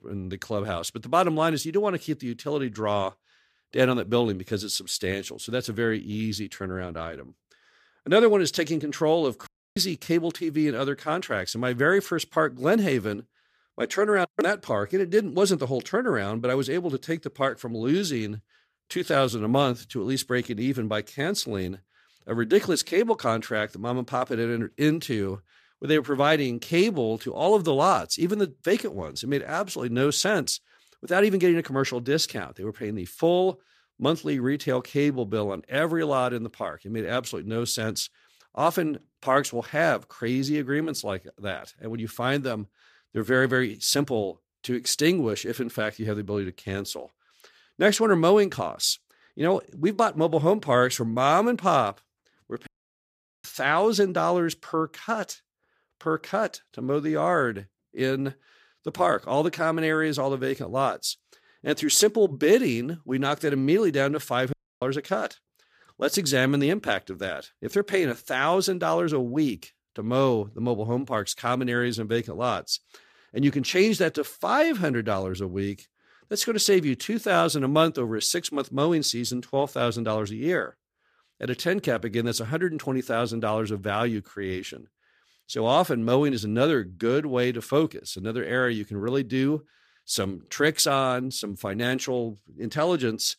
the clubhouse. But the bottom line is you don't want to keep the utility draw down on that building because it's substantial. So that's a very easy turnaround item. Another one is taking control of crazy cable TV and other contracts. In my very first park, Glenhaven, my turnaround for that park, and it didn't wasn't the whole turnaround, but I was able to take the park from losing $2,000 a month to at least break it even by canceling a ridiculous cable contract that mom and pop had entered into where they were providing cable to all of the lots, even the vacant ones. It made absolutely no sense without even getting a commercial discount. They were paying the full monthly retail cable bill on every lot in the park, it made absolutely no sense. Often, parks will have crazy agreements like that, and when you find them, they're very, very simple to extinguish if, in fact, you have the ability to cancel. Next one are mowing costs. You know, we've bought mobile home parks for mom and pop. We're $1,000 per cut, per cut to mow the yard in the park, all the common areas, all the vacant lots. And through simple bidding, we knocked that immediately down to $500 a cut. Let's examine the impact of that. If they're paying $1,000 a week, to mow the mobile home parks, common areas, and vacant lots, and you can change that to $500 a week, that's going to save you $2,000 a month over a six month mowing season, $12,000 a year. At a 10 cap, again, that's $120,000 of value creation. So often, mowing is another good way to focus, another area you can really do some tricks on, some financial intelligence,